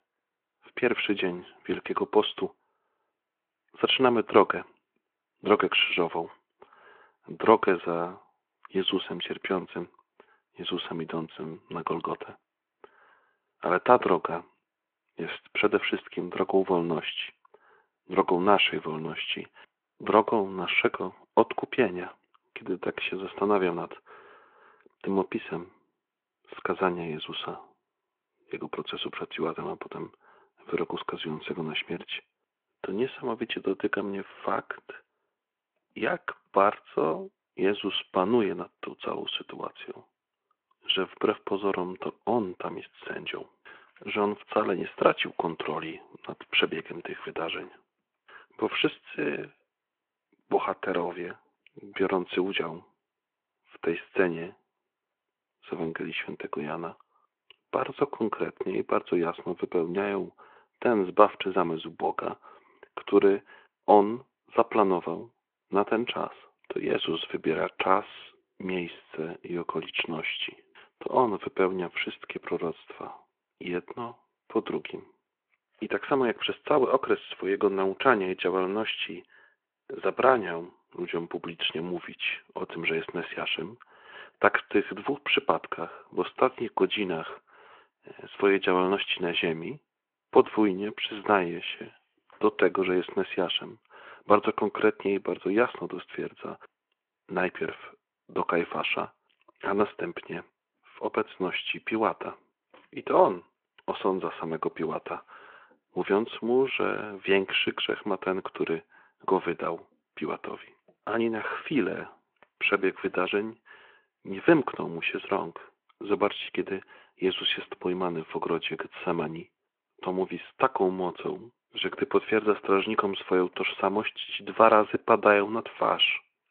W pierwszy dzień wielkiego postu zaczynamy drogę drogę krzyżową drogę za Jezusem cierpiącym, Jezusem idącym na Golgotę. Ale ta droga jest przede wszystkim drogą wolności, drogą naszej wolności, drogą naszego odkupienia. Kiedy tak się zastanawiam nad tym opisem skazania Jezusa, jego procesu przed Hiładem, a potem wyroku skazującego na śmierć, to niesamowicie dotyka mnie fakt, jak bardzo Jezus panuje nad tą całą sytuacją, że wbrew pozorom to On tam jest sędzią. Że On wcale nie stracił kontroli nad przebiegiem tych wydarzeń. Bo wszyscy bohaterowie biorący udział w tej scenie z Ewangelii Świętego Jana, bardzo konkretnie i bardzo jasno wypełniają ten zbawczy zamysł Boga, który On zaplanował na ten czas, to Jezus wybiera czas, miejsce i okoliczności, to On wypełnia wszystkie proroctwa. Jedno po drugim. I tak samo jak przez cały okres swojego nauczania i działalności zabraniał ludziom publicznie mówić o tym, że jest Mesjaszem, tak w tych dwóch przypadkach, w ostatnich godzinach swojej działalności na ziemi, podwójnie przyznaje się do tego, że jest Mesjaszem. Bardzo konkretnie i bardzo jasno to stwierdza najpierw do Kajfasza, a następnie w obecności Piłata. I to on osądza samego Piłata, mówiąc mu, że większy grzech ma ten, który go wydał Piłatowi. Ani na chwilę przebieg wydarzeń nie wymknął mu się z rąk. Zobaczcie, kiedy Jezus jest pojmany w ogrodzie Getsemani, to mówi z taką mocą, że gdy potwierdza strażnikom swoją tożsamość, ci dwa razy padają na twarz.